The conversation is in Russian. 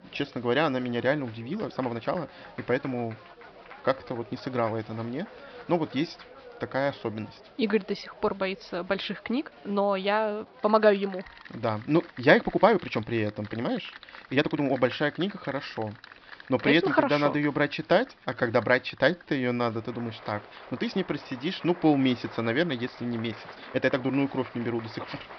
честно говоря, она меня реально удивила с самого начала, и поэтому как-то вот не сыграла это на мне. Но вот есть такая особенность Игорь до сих пор боится больших книг, но я помогаю ему. Да, ну я их покупаю, причем при этом, понимаешь? И я такой думаю, о, большая книга хорошо, но при Конечно, этом хорошо. когда надо ее брать читать, а когда брать читать, то ее надо, ты думаешь так. Но ну, ты с ней просидишь, ну полмесяца, наверное, если не месяц. Это я так дурную кровь не беру до сих пор.